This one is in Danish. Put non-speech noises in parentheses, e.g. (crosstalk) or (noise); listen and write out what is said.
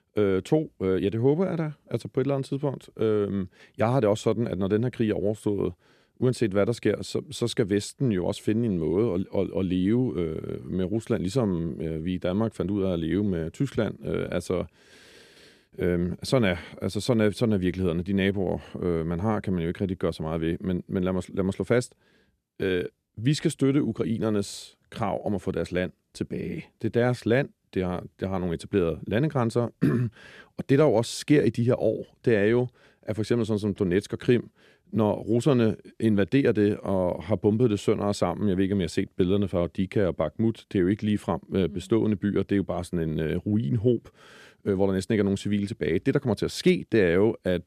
Uh, to, uh, ja, det håber jeg da, altså på et eller andet tidspunkt. Uh, jeg har det også sådan, at når den her krig er overstået, uanset hvad der sker, så, så skal Vesten jo også finde en måde at, at, at, at leve uh, med Rusland, ligesom uh, vi i Danmark fandt ud af at leve med Tyskland. Uh, altså... Øhm, sådan, er, altså sådan, er, sådan er virkelighederne. De naboer, øh, man har, kan man jo ikke rigtig gøre så meget ved. Men, men lad, mig, lad mig slå fast. Øh, vi skal støtte ukrainernes krav om at få deres land tilbage. Det er deres land. Det har, det har nogle etablerede landegrænser. (coughs) og det, der jo også sker i de her år, det er jo, at for eksempel sådan som Donetsk og Krim, når russerne invaderer det og har bumpet det og sammen. Jeg ved ikke, om jeg har set billederne fra Odika og Bakhmut. Det er jo ikke ligefrem øh, bestående byer. Det er jo bare sådan en øh, ruinhob. Øh, hvor der næsten ikke er nogen civile tilbage. Det, der kommer til at ske, det er jo,